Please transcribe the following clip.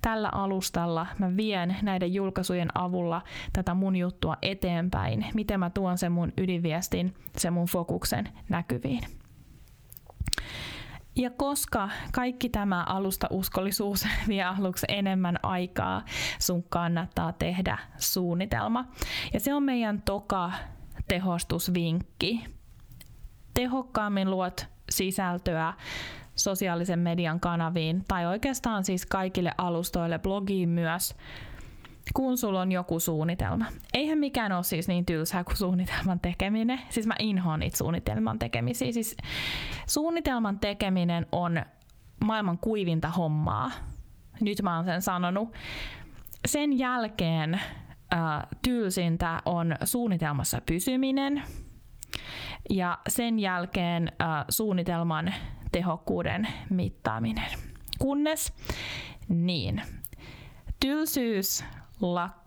tällä alustalla mä vien näiden julkaisujen avulla tätä mun juttua eteenpäin, miten mä tuon sen mun ydinviestin, sen mun fokuksen näkyviin. Ja koska kaikki tämä alustauskollisuus vie aluksi enemmän aikaa, sun kannattaa tehdä suunnitelma. Ja se on meidän toka tehostusvinkki, tehokkaammin luot sisältöä sosiaalisen median kanaviin, tai oikeastaan siis kaikille alustoille, blogiin myös, kun sulla on joku suunnitelma. Eihän mikään ole siis niin tylsää kuin suunnitelman tekeminen. Siis mä inhoon niitä suunnitelman tekemisiä. Siis suunnitelman tekeminen on maailman kuivinta hommaa. Nyt mä oon sen sanonut. Sen jälkeen äh, tylsintä on suunnitelmassa pysyminen, ja sen jälkeen äh, suunnitelman tehokkuuden mittaaminen. Kunnes, niin, tylsyys